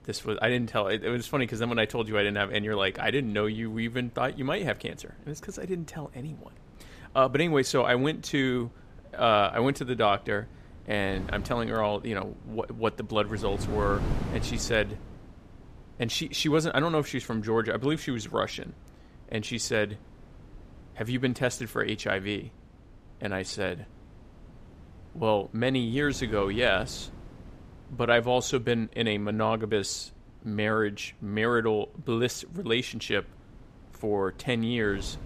this was I didn't tell it, it was funny because then when I told you I didn't have and you're like I didn't know you even thought you might have cancer and it's because I didn't tell anyone. Uh, but anyway, so I went to uh, I went to the doctor. And I'm telling her all, you know, wh- what the blood results were. And she said, and she, she wasn't, I don't know if she's from Georgia. I believe she was Russian. And she said, Have you been tested for HIV? And I said, Well, many years ago, yes. But I've also been in a monogamous marriage, marital bliss relationship for 10 years.